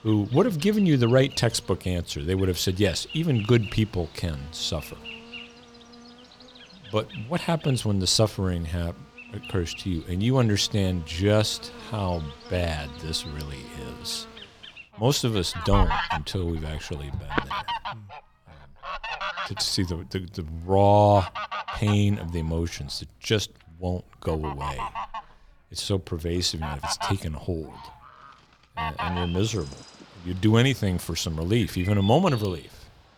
who would have given you the right textbook answer. They would have said, yes, even good people can suffer. But what happens when the suffering ha- occurs to you and you understand just how bad this really is? Most of us don't until we've actually been there. Mm. Um, to, to see the, the, the raw. Pain of the emotions that just won't go away. It's so pervasive, you know. If it's taken hold, and, and you're miserable, and you'd do anything for some relief, even a moment of relief,